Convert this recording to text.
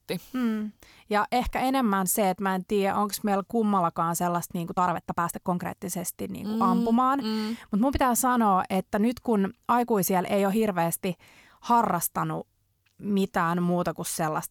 Mm. Ja ehkä enemmän se, että mä en tiedä, onko meillä kummallakaan sellaista niin tarvetta päästä konkreettisesti niin mm, ampumaan. Mm. Mutta mun pitää sanoa, että nyt kun aikuisia ei ole hirveästi harrastanut mitään muuta kuin